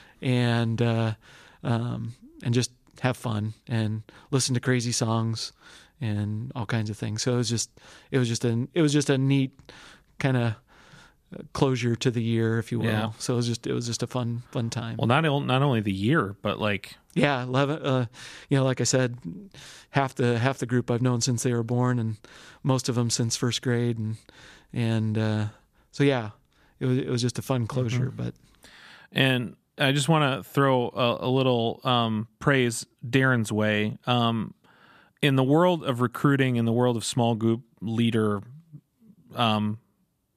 and uh, um, and just. Have fun and listen to crazy songs, and all kinds of things. So it was just, it was just an, it was just a neat kind of closure to the year, if you will. Yeah. So it was just, it was just a fun, fun time. Well, not only, not only the year, but like yeah, 11, uh, you know, like I said, half the half the group I've known since they were born, and most of them since first grade, and and uh, so yeah, it was it was just a fun closure, mm-hmm. but and. I just want to throw a, a little um, praise Darren's way. Um, in the world of recruiting, in the world of small group leader um,